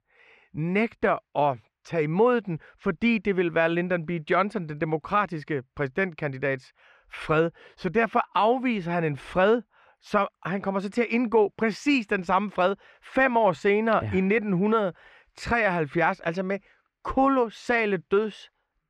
nægter at tage imod den, fordi det vil være Lyndon B. Johnson, den demokratiske præsidentkandidats fred. Så derfor afviser han en fred, så han kommer så til at indgå præcis den samme fred, fem år senere ja. i 1973, altså med kolossale døds,